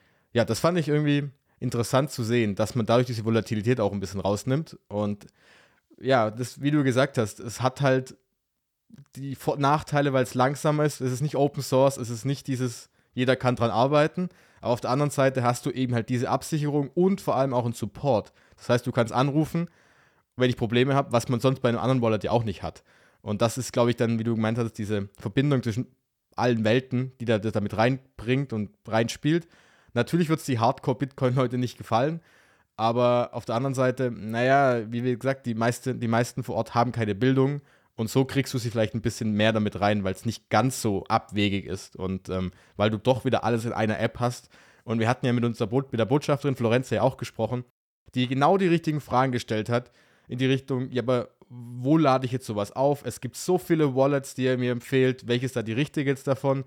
ja, das fand ich irgendwie interessant zu sehen, dass man dadurch diese Volatilität auch ein bisschen rausnimmt. Und ja, das, wie du gesagt hast, es hat halt die vor- Nachteile, weil es langsamer ist. Es ist nicht Open Source, es ist nicht dieses, jeder kann daran arbeiten. Aber auf der anderen Seite hast du eben halt diese Absicherung und vor allem auch einen Support. Das heißt, du kannst anrufen, wenn ich Probleme habe, was man sonst bei einem anderen Wallet ja auch nicht hat. Und das ist, glaube ich, dann, wie du gemeint hast, diese Verbindung zwischen allen Welten, die da das damit reinbringt und reinspielt. Natürlich wird es die Hardcore-Bitcoin heute nicht gefallen, aber auf der anderen Seite, naja, wie gesagt, die, meiste, die meisten vor Ort haben keine Bildung und so kriegst du sie vielleicht ein bisschen mehr damit rein, weil es nicht ganz so abwegig ist und ähm, weil du doch wieder alles in einer App hast. Und wir hatten ja mit, unserer Bo- mit der Botschafterin Florenz ja auch gesprochen, die genau die richtigen Fragen gestellt hat. In die Richtung, ja, aber wo lade ich jetzt sowas auf? Es gibt so viele Wallets, die er mir empfiehlt. Welches ist da die richtige jetzt davon?